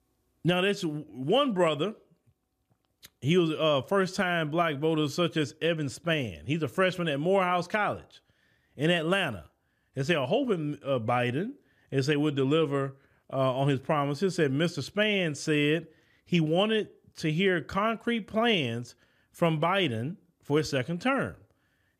Now that's one brother. He was a uh, first time black voter such as Evan Spann he's a freshman at Morehouse College in Atlanta and said I hoping uh, Biden as they would deliver uh, on his promises, he said Mr. Spann said he wanted to hear concrete plans from Biden for his second term